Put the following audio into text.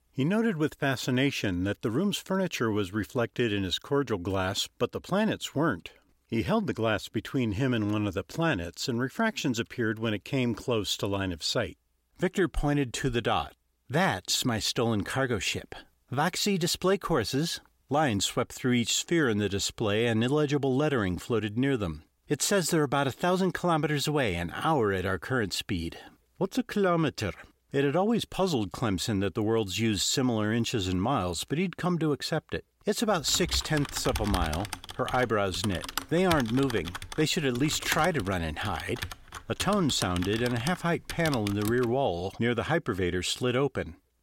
He noted with fascination that the room's furniture was reflected in his cordial glass, but the planets weren't. He held the glass between him and one of the planets, and refractions appeared when it came close to line of sight. Victor pointed to the dot. That's my stolen cargo ship. Vaxi display courses. Lines swept through each sphere in the display, and illegible lettering floated near them. It says they're about a thousand kilometers away, an hour at our current speed. What's a kilometer? It had always puzzled Clemson that the worlds used similar inches and miles, but he'd come to accept it. It's about six tenths of a mile. Her eyebrows knit. They aren't moving. They should at least try to run and hide. A tone sounded, and a half-height panel in the rear wall near the hypervader slid open.